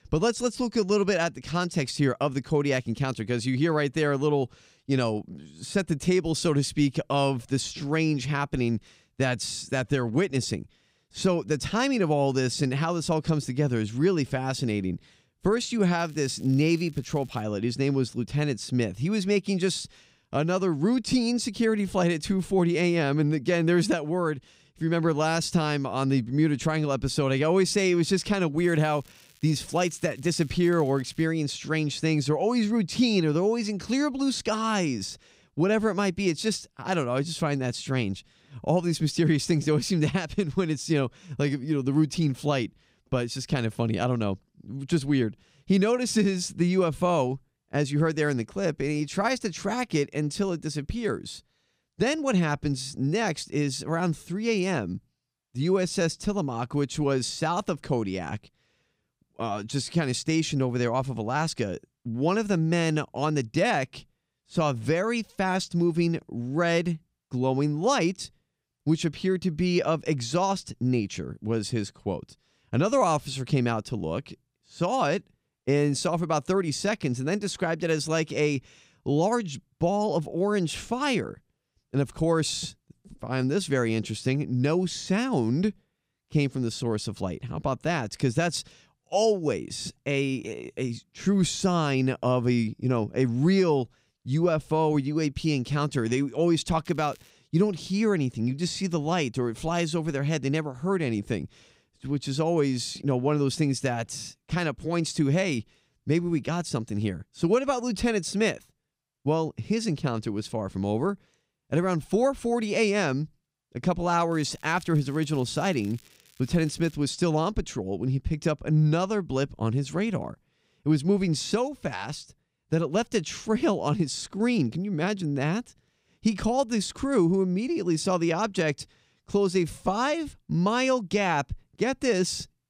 But let's let's look a little bit at the context here of the Kodiak encounter because you hear right there a little, you know, set the table so to speak of the strange happening that's that they're witnessing. So the timing of all this and how this all comes together is really fascinating. First you have this navy patrol pilot, his name was Lieutenant Smith. He was making just Another routine security flight at 2:40 a.m. And again, there's that word. If you remember last time on the Bermuda Triangle episode, I always say it was just kind of weird how these flights that disappear or experience strange things are always routine, or they're always in clear blue skies. Whatever it might be, it's just I don't know. I just find that strange. All these mysterious things always seem to happen when it's you know like you know the routine flight, but it's just kind of funny. I don't know, just weird. He notices the UFO. As you heard there in the clip, and he tries to track it until it disappears. Then, what happens next is around 3 a.m., the USS Tillamook, which was south of Kodiak, uh, just kind of stationed over there off of Alaska, one of the men on the deck saw a very fast moving red glowing light, which appeared to be of exhaust nature, was his quote. Another officer came out to look, saw it. And saw for about 30 seconds and then described it as like a large ball of orange fire. And of course, find this very interesting. No sound came from the source of light. How about that? Because that's always a, a a true sign of a, you know, a real UFO or UAP encounter. They always talk about, you don't hear anything, you just see the light, or it flies over their head. They never heard anything which is always, you know, one of those things that kind of points to hey, maybe we got something here. So what about Lieutenant Smith? Well, his encounter was far from over. At around 4:40 a.m., a couple hours after his original sighting, Lieutenant Smith was still on patrol when he picked up another blip on his radar. It was moving so fast that it left a trail on his screen. Can you imagine that? He called this crew who immediately saw the object Close a five mile gap. Get this